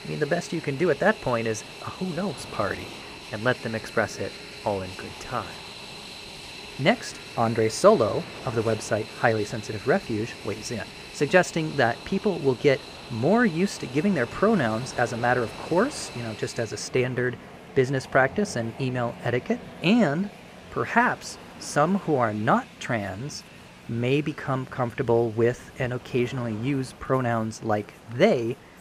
I mean, the best you can do at that point is a who knows party and let them express it all in good time. Next, Andre Solo of the website Highly Sensitive Refuge weighs in, suggesting that people will get more used to giving their pronouns as a matter of course, you know, just as a standard. Business practice and email etiquette, and perhaps some who are not trans may become comfortable with and occasionally use pronouns like they